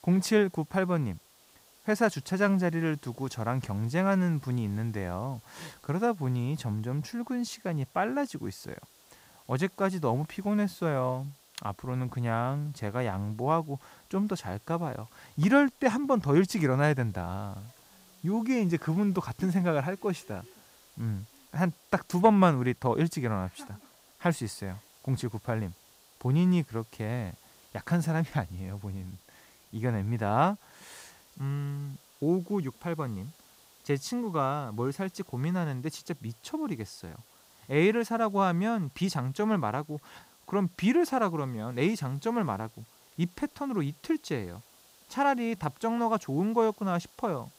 오케이? 0798번님. 회사 주차장 자리를 두고 저랑 경쟁하는 분이 있는데요. 그러다 보니 점점 출근 시간이 빨라지고 있어요. 어제까지 너무 피곤했어요. 앞으로는 그냥 제가 양보하고 좀더 잘까 봐요. 이럴 때한번더 일찍 일어나야 된다. 이게 이제 그분도 같은 생각을 할 것이다. 음, 한딱두 번만 우리 더 일찍 일어납시다. 할수 있어요. 0798님. 본인이 그렇게 약한 사람이 아니에요. 본인 이겨냅니다. 음, 5968번님. 제 친구가 뭘 살지 고민하는데 진짜 미쳐버리겠어요. A를 사라고 하면 B 장점을 말하고 그럼 b 를 사라 그러면 a 장점을 말하고 이 패턴으로 이틀째예요 차라리 답정너가 좋은 거였구나 싶어요